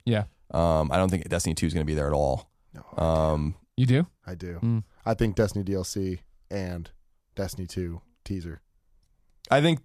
um, I don't think Destiny Two is going to be there at all. No, um, you do? I do. Mm. I think Destiny DLC and Destiny Two teaser. I think,